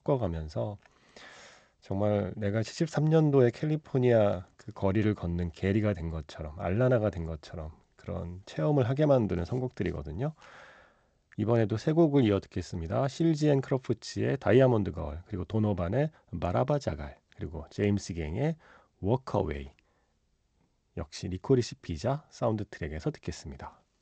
정말 내가 73년도에 캘리포니아 그 거리를 걷는 게리가 된 것처럼, 알라나가 된 것처럼 그런 체험을 하게 만드는 선곡들이거든요 이번에도 세 곡을 이어 듣겠습니다. 실지 앤 크로프츠의 다이아몬드 걸 그리고 도노반의 마라바 자갈 그리고 제임스 갱의 워커웨이 역시 리코리시 피자 사운드 트랙에서 듣겠습니다.